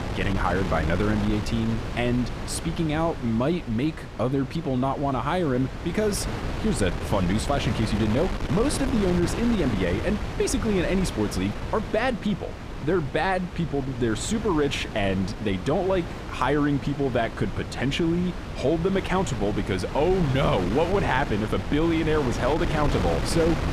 getting hired by another NBA team, and speaking out might make other people not want to hire him because here's a fun newsflash in case you didn't know most of the owners in the NBA and basically in any sports league are bad people. They're bad people. They're super rich and they don't like hiring people that could potentially hold them accountable because, oh no, what would happen if a billionaire was held accountable? So